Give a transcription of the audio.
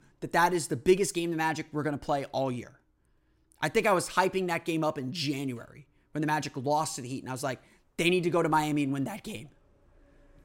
that that is the biggest game the magic were going to play all year i think i was hyping that game up in january when the magic lost to the heat and i was like they need to go to miami and win that game